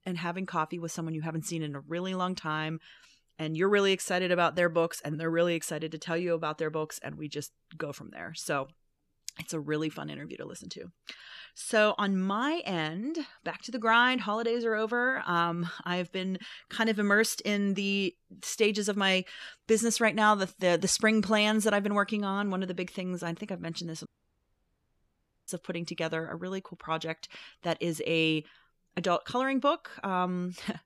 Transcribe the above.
and having coffee with someone you haven't seen in a really long time and you're really excited about their books and they're really excited to tell you about their books and we just go from there. So, it's a really fun interview to listen to. So, on my end, back to the grind, holidays are over. Um, I've been kind of immersed in the stages of my business right now, the, the the spring plans that I've been working on. One of the big things I think I've mentioned this in process of putting together a really cool project that is a Adult coloring book. Um,